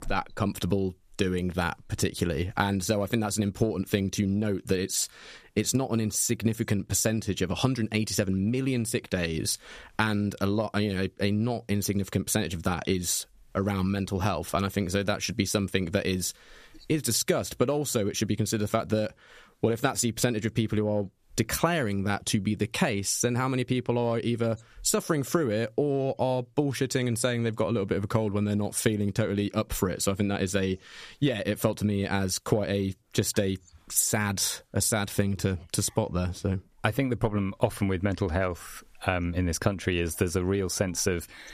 that comfortable doing that particularly. And so I think that's an important thing to note that it's it's not an insignificant percentage of 187 million sick days and a lot you know, a, a not insignificant percentage of that is Around mental health. And I think so that should be something that is is discussed. But also it should be considered the fact that well, if that's the percentage of people who are declaring that to be the case, then how many people are either suffering through it or are bullshitting and saying they've got a little bit of a cold when they're not feeling totally up for it? So I think that is a yeah, it felt to me as quite a just a sad a sad thing to to spot there. So I think the problem often with mental health um in this country is there's a real sense of